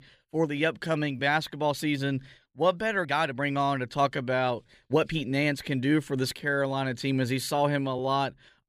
for the upcoming basketball season. What better guy to bring on to talk about what Pete Nance can do for this Carolina team? As he saw him a lot